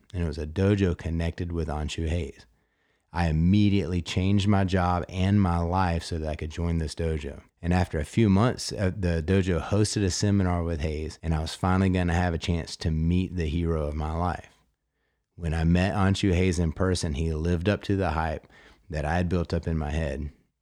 and it was a dojo connected with anshu hayes i immediately changed my job and my life so that i could join this dojo and after a few months the dojo hosted a seminar with hayes and i was finally going to have a chance to meet the hero of my life When I met Anshu Hayes in person, he lived up to the hype that I had built up in my head.